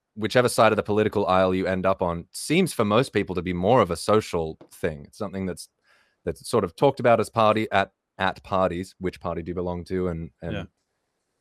whichever side of the political aisle you end up on seems for most people to be more of a social thing it's something that's, that's sort of talked about as party at, at parties which party do you belong to and, and, yeah.